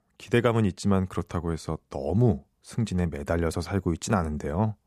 기대감은 있지만 그렇다고 해서 너무 승진에 매달려서 살고 있진 않은데요.